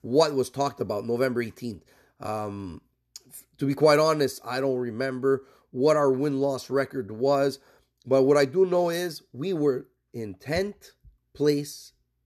what was talked about November 18th. Um, to be quite honest, I don't remember what our win loss record was. But what I do know is we were in 10th place